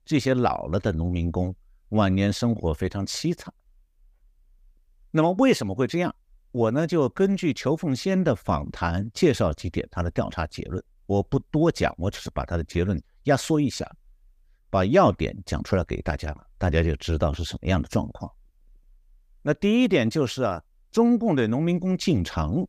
这些老了的农民工晚年生活非常凄惨。那么为什么会这样？我呢就根据裘凤仙的访谈介绍几点他的调查结论，我不多讲，我只是把他的结论压缩一下，把要点讲出来给大家，大家就知道是什么样的状况。那第一点就是啊，中共的农民工进城